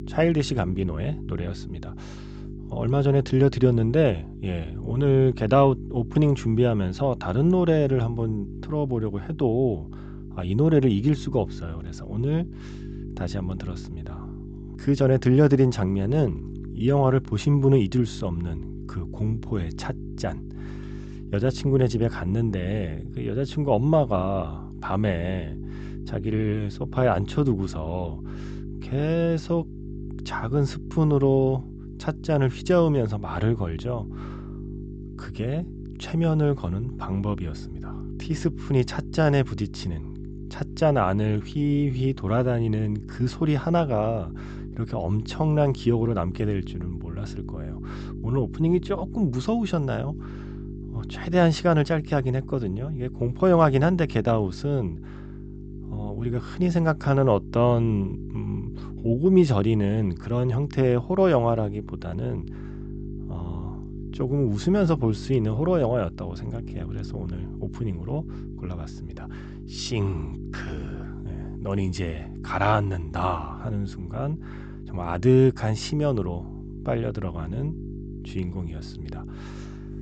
차일드시 감비노의 노래였습니다 얼마전에 들려드렸는데 예, 오늘 Get Out 오프닝 준비하면서 다른 노래를 한번 틀어보려고 해도 아, 이 노래를 이길 수가 없어요 그래서 오늘 다시 한번 들었습니다 그 전에 들려드린 장면은 이 영화를 보신 분은 잊을 수 없는 그 공포의 찻잔. 여자친구네 집에 갔는데 그 여자친구 엄마가 밤에 자기를 소파에 앉혀두고서 계속 작은 스푼으로 찻잔을 휘저으면서 말을 걸죠. 그게 최면을 거는 방법이었습니다. 티스푼이 찻잔에 부딪히는, 찻잔 안을 휘휘 돌아다니는 그 소리 하나가. 이렇게 엄청난 기억으로 남게 될 줄은 몰랐을 거예요. 오늘 오프닝이 조금 무서우셨나요? 어, 최대한 시간을 짧게 하긴 했거든요. 이게 공포 영화긴 한데 '게다웃'은 어, 우리가 흔히 생각하는 어떤 음, 오금이 저리는 그런 형태의 호러 영화라기보다는 어, 조금 웃으면서 볼수 있는 호러 영화였다고 생각해요. 그래서 오늘 오프닝으로 골라봤습니다. 싱크. 네, 넌 이제 가라앉는다. 하는 순간, 정말 아득한 시면으로 빨려 들어가는 주인공이었습니다.